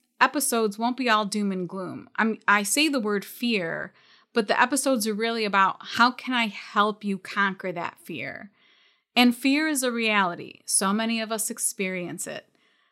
episodes won't be all doom and gloom. I'm, I say the word fear, but the episodes are really about how can I help you conquer that fear? And fear is a reality. So many of us experience it,